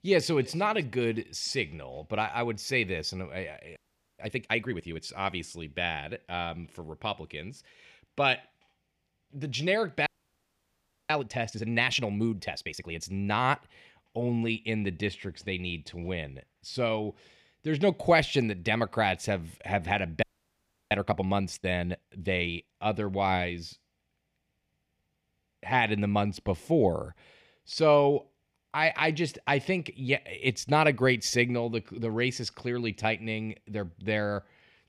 Yeah, so it's not a good signal. But I, I would say this, and I, I think I agree with you. It's obviously bad um for Republicans, but the generic ballot test is a national mood test. Basically, it's not. Only in the districts they need to win, so there's no question that Democrats have have had a better couple months than they otherwise had in the months before. So I I just I think yeah it's not a great signal. the The race is clearly tightening. They're they're